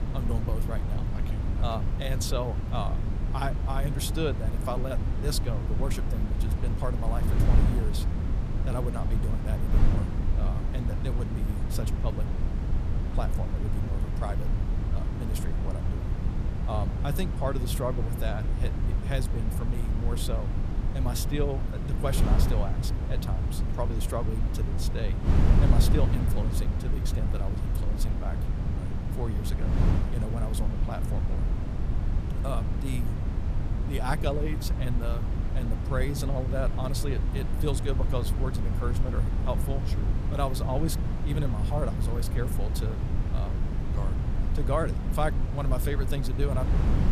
i'm doing both right now i can't imagine uh, and yeah. so uh, I, I understood that if i let this go the worship thing which has been a part of my life for 20 years that i would not be doing that anymore uh, and that there wouldn't be such a public platform it would be more of a private uh, ministry of what i'm doing um, I think part of the struggle with that ha- it has been for me more so. am I still the question I still ask at times, yeah. probably the struggle even to this day, yeah. am I still influencing to the extent that I was influencing back right four years ago, right you know when I was on the platform more yep. uh the the accolades and the and the praise and all of that honestly it it feels good because words of encouragement are helpful, sure, but I was always even in my heart, I was always careful to um. Guard, yeah. To guard it. In fact, one of my favorite things to do, and I,